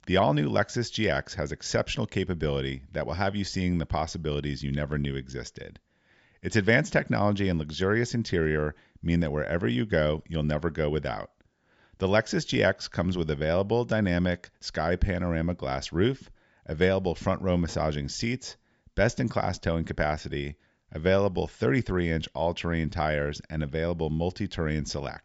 The all new Lexus GX has exceptional capability that will have you seeing the possibilities you never knew existed. Its advanced technology and luxurious interior mean that wherever you go, you'll never go without. The Lexus GX comes with available dynamic sky panorama glass roof, available front row massaging seats, Best in class towing capacity, available 33 inch all terrain tires, and available multi terrain